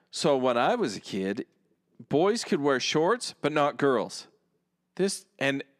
so when I was a kid, boys could wear shorts, but not girls. This and